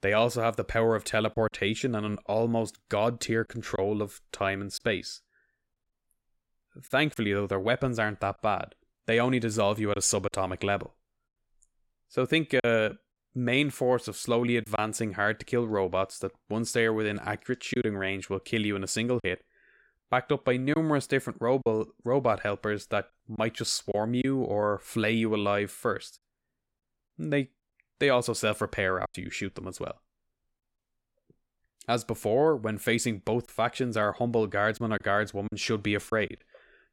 they also have the power of teleportation and an almost god-tier control of time and space. thankfully, though, their weapons aren't that bad. they only dissolve you at a subatomic level. so think a uh, main force of slowly advancing, hard-to-kill robots that, once they are within accurate shooting range, will kill you in a single hit, backed up by numerous different robo- robot helpers that, might just swarm you or flay you alive first. They, they also self repair after you shoot them as well. As before, when facing both factions, our humble guardsman or guardswoman should be afraid.